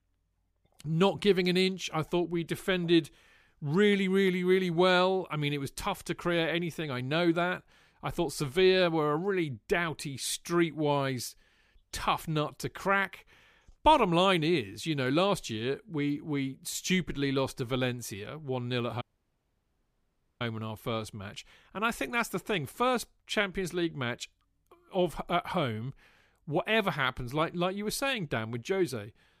Not giving an inch. I thought we defended really really really well i mean it was tough to create anything i know that i thought Sevilla were a really doughty streetwise tough nut to crack bottom line is you know last year we we stupidly lost to valencia 1-0 at home in our first match and i think that's the thing first champions league match of at home whatever happens like like you were saying dan with jose